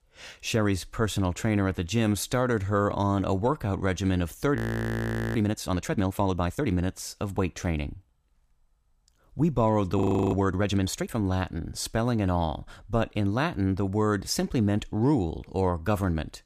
Sherry's personal trainer at the gym started her on a workout regimen of 30 minutes on the treadmill followed by 30 minutes of weight training. We borrowed the word regimen straight from Latin, spelling and all, but in Latin the word simply meant rule or government.